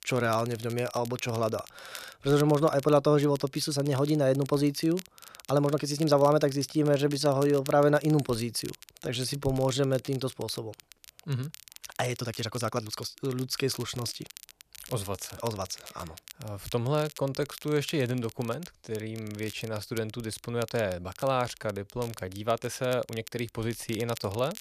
čo reálne v ňom je, alebo čo hľadá. Pretože možno aj podľa toho životopisu sa nehodí na jednu pozíciu, ale možno keď si s ním zavoláme, tak zistíme, že by sa hodil práve na inú pozíciu. Takže si pomôžeme týmto spôsobom. Uh -huh. A je to taktiež ako základ ľudskej slušnosti. Ozvať sa. áno. v tomhle kontextu ešte jeden dokument, ktorým väčšina studentov disponuje, to je bakalářka, diplomka. Dívate sa u niektorých pozícií i na tohle?